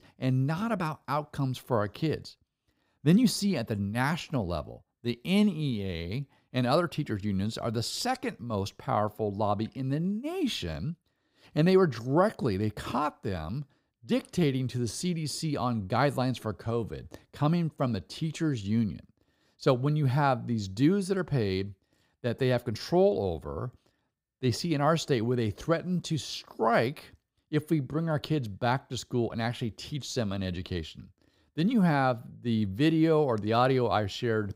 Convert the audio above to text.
and not about outcomes for our kids. Then you see at the national level, the NEA and other teachers' unions are the second most powerful lobby in the nation. And they were directly, they caught them dictating to the CDC on guidelines for COVID coming from the teachers' union. So when you have these dues that are paid, that they have control over, they see in our state where they threaten to strike if we bring our kids back to school and actually teach them an education. Then you have the video or the audio I shared